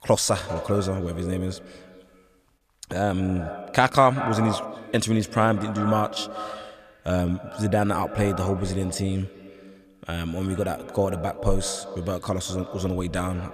closer or closer, whatever his name is. Um, Kaka was in his entering his prime, didn't do much. Um, Zidane outplayed the whole Brazilian team. Um, when we got that goal at the back post Roberto Carlos was on, was on the way down